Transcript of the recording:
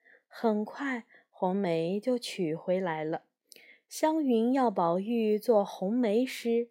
，很快红梅就取回来了。湘云要宝玉做红梅诗